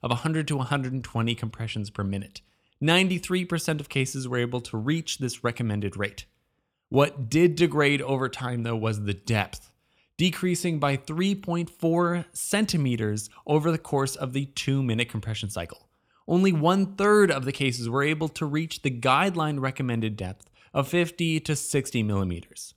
of 100 to 120 compressions per minute. 93% of cases were able to reach this recommended rate. What did degrade over time, though, was the depth, decreasing by 3.4 centimeters over the course of the two minute compression cycle. Only one third of the cases were able to reach the guideline recommended depth of 50 to 60 millimeters.